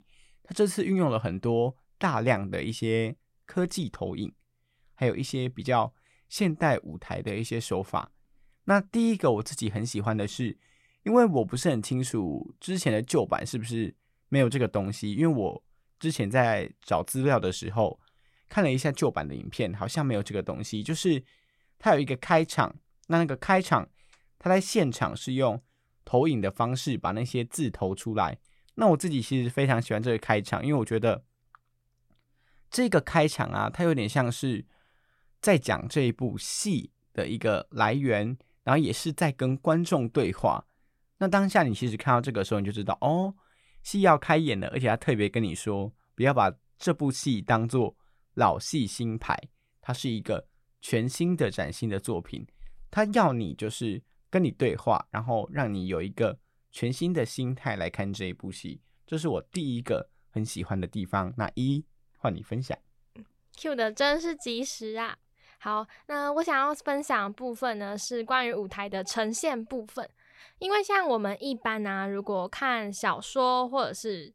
，它这次运用了很多大量的一些科技投影，还有一些比较。现代舞台的一些手法。那第一个我自己很喜欢的是，因为我不是很清楚之前的旧版是不是没有这个东西，因为我之前在找资料的时候看了一下旧版的影片，好像没有这个东西。就是它有一个开场，那那个开场它在现场是用投影的方式把那些字投出来。那我自己其实非常喜欢这个开场，因为我觉得这个开场啊，它有点像是。在讲这一部戏的一个来源，然后也是在跟观众对话。那当下你其实看到这个时候，你就知道哦，戏要开演了。而且他特别跟你说，不要把这部戏当做老戏新牌，它是一个全新的、崭新的作品。他要你就是跟你对话，然后让你有一个全新的心态来看这一部戏。这是我第一个很喜欢的地方。那一换你分享，cue 的真是及时啊！好，那我想要分享的部分呢，是关于舞台的呈现部分。因为像我们一般呢、啊，如果看小说或者是